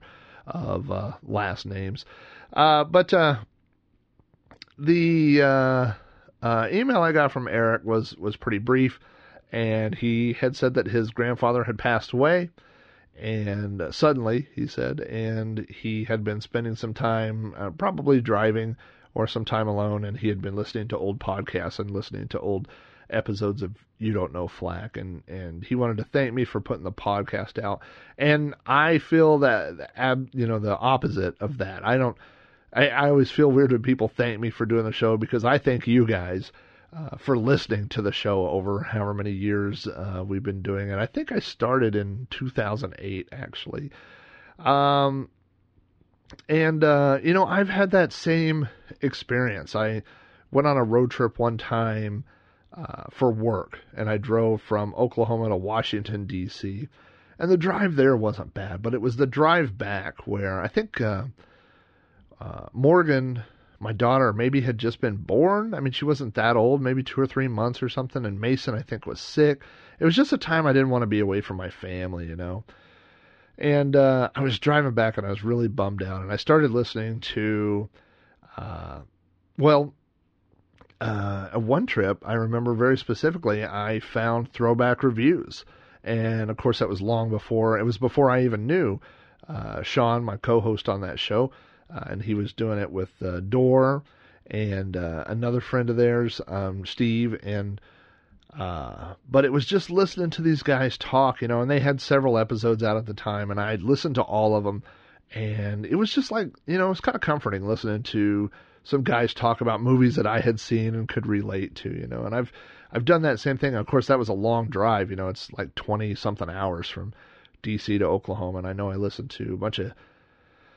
of, uh, last names. Uh, but, uh, the, uh, uh, email I got from Eric was, was pretty brief and he had said that his grandfather had passed away and uh, suddenly he said, and he had been spending some time uh, probably driving or some time alone. And he had been listening to old podcasts and listening to old Episodes of You Don't Know Flack, and and he wanted to thank me for putting the podcast out. And I feel that you know the opposite of that. I don't. I, I always feel weird when people thank me for doing the show because I thank you guys uh, for listening to the show over however many years uh, we've been doing it. I think I started in two thousand eight, actually. Um, and uh, you know, I've had that same experience. I went on a road trip one time. Uh, for work, and I drove from Oklahoma to washington d c and the drive there wasn't bad, but it was the drive back where I think uh, uh Morgan, my daughter maybe had just been born I mean she wasn't that old, maybe two or three months or something, and Mason I think was sick. It was just a time I didn't want to be away from my family, you know, and uh, I was driving back and I was really bummed out and I started listening to uh well. Uh, one trip I remember very specifically. I found throwback reviews, and of course that was long before. It was before I even knew uh, Sean, my co-host on that show, uh, and he was doing it with uh, Door and uh, another friend of theirs, um, Steve. And uh, but it was just listening to these guys talk, you know. And they had several episodes out at the time, and I would listened to all of them. And it was just like you know, it was kind of comforting listening to some guys talk about movies that I had seen and could relate to, you know, and I've, I've done that same thing. Of course, that was a long drive. You know, it's like 20 something hours from DC to Oklahoma. And I know I listened to a bunch of,